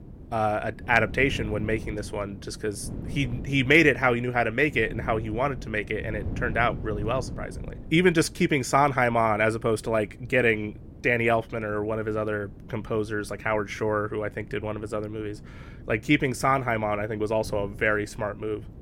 uh, an adaptation when making this one, just because he he made it how he knew how to make it and how he wanted to make it, and it turned out really well, surprisingly. Even just keeping Sondheim on, as opposed to like getting Danny Elfman or one of his other composers, like Howard Shore, who I think did one of his other movies, like keeping Sondheim on, I think was also a very smart move.